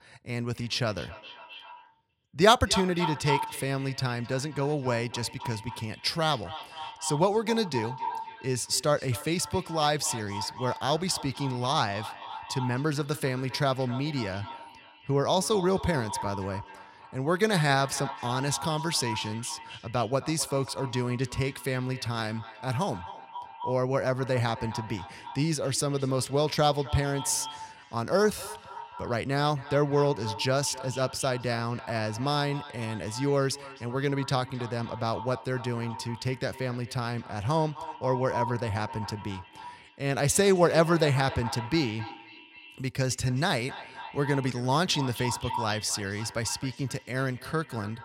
and with each other. The opportunity to take family time doesn't go away just because we can't travel. So, what we're going to do is start a Facebook live series where I'll be speaking live to members of the family travel media who are also real parents, by the way. And we're gonna have some honest conversations about what these folks are doing to take family time at home or wherever they happen to be. These are some of the most well traveled parents on earth, but right now their world is just as upside down as mine and as yours. And we're gonna be talking to them about what they're doing to take that family time at home or wherever they happen to be. And I say wherever they happen to be. Because tonight we're going to be launching the Facebook Live series by speaking to Aaron Kirkland,